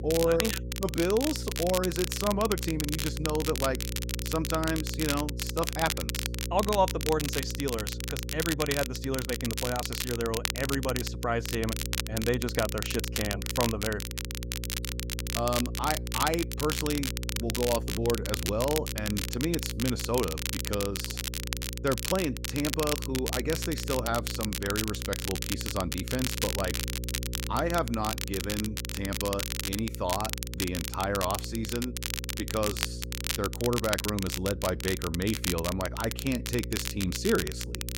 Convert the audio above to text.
or I mean, the Bills? Or is it some other team and you just know that like sometimes, you know, stuff happens? I'll go off the board and say Steelers, because everybody had the Steelers making the playoffs this year. They were everybody's surprise team, and they just got their shits canned from the very beginning. Um, I I personally Will go off the board as well. And to me, it's Minnesota because they're playing Tampa, who I guess they still have some very respectable pieces on defense. But like, I have not given Tampa any thought the entire offseason because their quarterback room is led by Baker Mayfield. I'm like, I can't take this team seriously.